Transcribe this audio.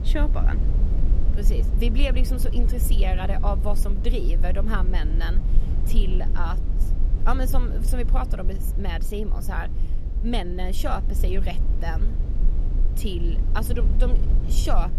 köparen. Precis. Vi blev liksom så intresserade av vad som driver de här männen till att, ja men som, som vi pratade om med Simon så här, männen köper sig ju rätten till, alltså de, de